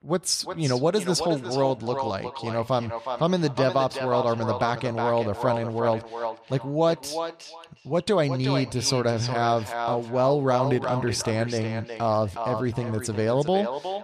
what's you know, what does this whole world look like? You know, if I'm if I'm in the DevOps world or I'm in the back end world or front end world, like what what do i need to sort of have a well-rounded understanding of everything that's available